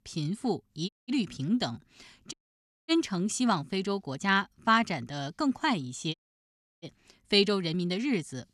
贫富，一律平等，真诚希望非洲国家发展的更快一些，非洲人民的日子